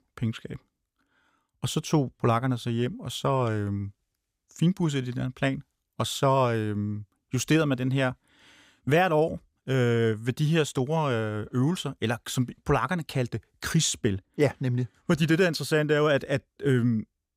pengeskab. Og så tog polakkerne sig hjem, og så øh, finpussede de den plan, og så øh, justerede man den her hvert år øh, ved de her store øvelser, eller som polakkerne kaldte det, krigsspil. Ja, nemlig. Fordi det, der interessante interessant, det er jo, at, at